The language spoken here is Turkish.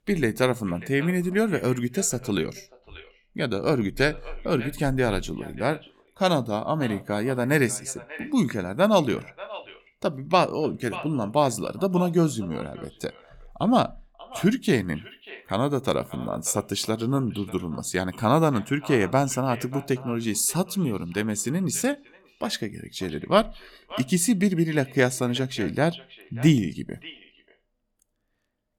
Birileri tarafından temin ediliyor ve örgüte satılıyor ya da örgüte örgüt kendi aracılığıyla Kanada, Amerika ya da neresi ise bu, bu ülkelerden alıyor. Tabii o ülkede bulunan bazıları da buna göz yumuyor elbette. Ama Türkiye'nin Kanada tarafından satışlarının durdurulması yani Kanada'nın Türkiye'ye ben sana artık bu teknolojiyi satmıyorum demesinin ise başka gerekçeleri var. İkisi birbiriyle kıyaslanacak şeyler değil gibi.